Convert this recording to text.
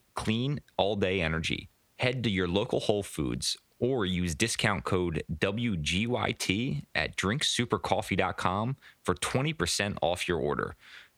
clean all day energy. Head to your local Whole Foods or use discount code WGYT at drinksupercoffee.com for 20% off your order.